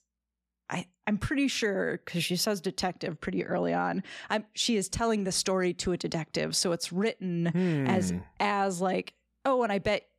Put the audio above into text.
pretty sure because she says detective pretty early on. I'm, she is telling the story to a detective, so it's written hmm. as as like. Oh, and I bet